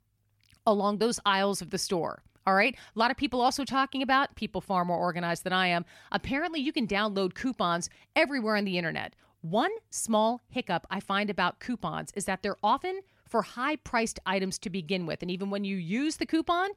along those aisles of the store. All right. A lot of people also talking about people far more organized than I am. Apparently, you can download coupons everywhere on the internet. One small hiccup I find about coupons is that they're often. For high priced items to begin with. And even when you use the coupon,